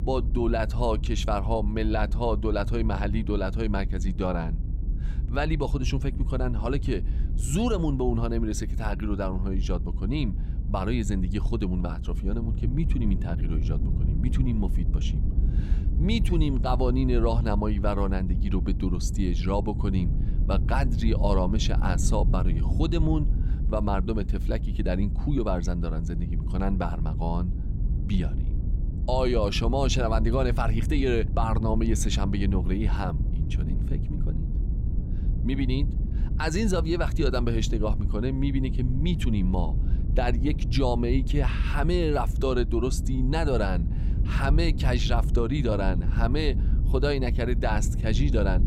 با دولتها، کشورها، دولت های محلی، های مرکزی دارن. ولی با خودشون فکر میکنن حالا که زورمون به اونها نمیرسه که تغییر رو در اونها ایجاد بکنیم برای زندگی خودمون و اطرافیانمون که میتونیم این تغییر رو ایجاد بکنیم میتونیم مفید باشیم میتونیم قوانین راهنمایی و رانندگی رو به درستی اجرا بکنیم و قدری آرامش اعصاب برای خودمون و مردم تفلکی که در این کوی و برزندارن زندگی میکنن برمقان بیاریم آیا شما شنوندگان فرهیخته برنامه سشنبه نقرهی هم اینچنین فکر میکنید؟ میبینید از این زاویه وقتی آدم بهش نگاه میکنه میبینه که میتونیم ما در یک جامعه که همه رفتار درستی ندارن همه کج رفتاری دارن همه خدای نکرده دست کجی دارن